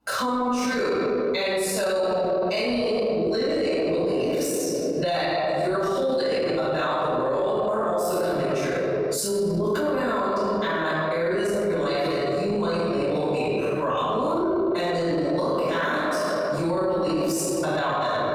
come true. And so, any limiting beliefs that you're holding about the world are also coming true. So, look around at areas of your life that you might label a problem and then look at your beliefs about them